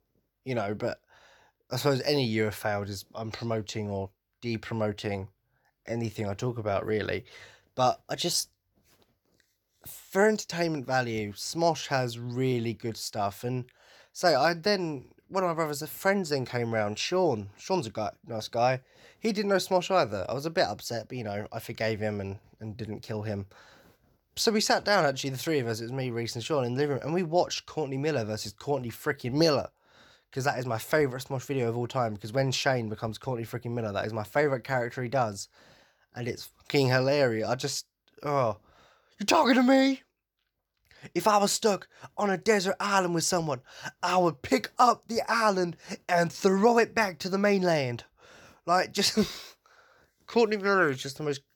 you know, but I suppose any year I failed is I'm promoting or de promoting anything I talk about, really. But I just for entertainment value, Smosh has really good stuff. And say, so I then one of my brothers' and friends then came around, Sean. Sean's a guy, nice guy, he didn't know Smosh either. I was a bit upset, but you know, I forgave him and and didn't kill him. So we sat down, actually, the three of us—it was me, Reese, and Sean—in the living room, and we watched Courtney Miller versus Courtney Freaking Miller, because that is my favorite Smosh video of all time. Because when Shane becomes Courtney Freaking Miller, that is my favorite character he does, and it's fucking hilarious. I just, oh, you're talking to me? If I was stuck on a desert island with someone, I would pick up the island and throw it back to the mainland, like just. Courtney Miller is just the most